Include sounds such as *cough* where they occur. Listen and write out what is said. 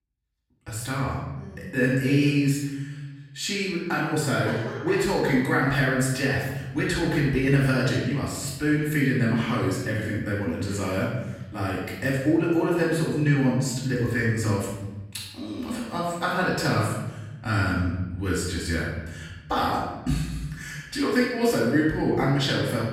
a star. Mm. An ease. She and also we're *laughs* talking grandparents' death. We're talking being a virgin. You are spoon feeding them hoes everything that they want and desire. Mm. Like ev- all, all of them sort of nuanced little things of mm, I've, I've I've had it tough. Um was just yeah. But *laughs* do you not think also RuPaul and Michelle felt